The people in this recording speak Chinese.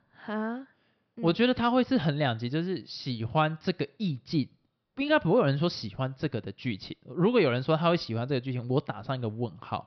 ，我觉得他会是很两极，就是喜欢这个意境，应该不会有人说喜欢这个的剧情。如果有人说他会喜欢这个剧情，我打上一个问号